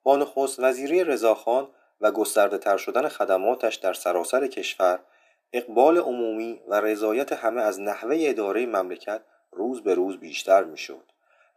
با نخست وزیری رضاخان و گسترده تر شدن خدماتش در سراسر کشور اقبال عمومی و رضایت همه از نحوه اداره مملکت روز به روز بیشتر میشد